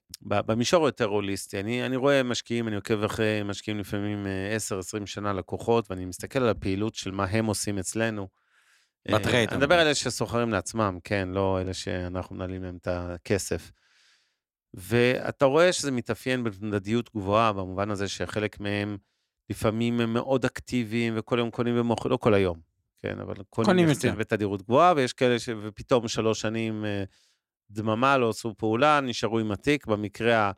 היותר הוליסטי, אני רואה משקיעים, אני עוקב אחרי משקיעים לפעמים 10-20 שנה לקוחות, ואני מסתכל על הפעילות של מה הם עושים אצלנו. מטריית. אני מדבר על אלה של לעצמם, כן, לא אלה שאנחנו מנהלים להם את הכסף. ואתה רואה שזה מתאפיין במדדיות גבוהה, במובן הזה שחלק מהם לפעמים הם מאוד אקטיביים, וכל יום קונים במוכר, לא כל היום. כן, אבל קונים יותר, בתדירות גבוהה, ויש כאלה שפתאום שלוש שנים דממה לא עשו פעולה, נשארו עם התיק, במקרה